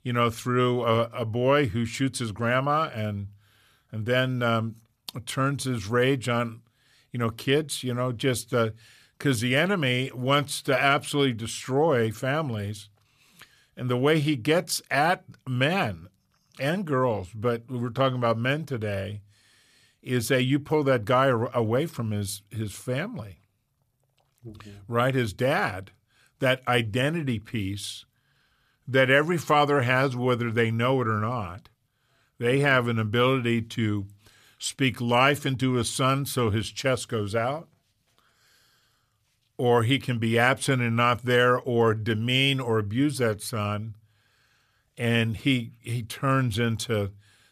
you know, through a, a boy who shoots his grandma and and then um, turns his rage on, you know, kids. You know, just because uh, the enemy wants to absolutely destroy families. And the way he gets at men and girls, but we're talking about men today, is that you pull that guy away from his his family, mm-hmm. right? His dad, that identity piece that every father has, whether they know it or not, they have an ability to speak life into a son, so his chest goes out. Or he can be absent and not there, or demean or abuse that son, and he he turns into